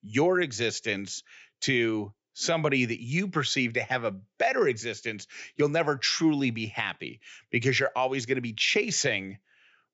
your existence to somebody that you perceive to have a better existence, you'll never truly be happy because you're always going to be chasing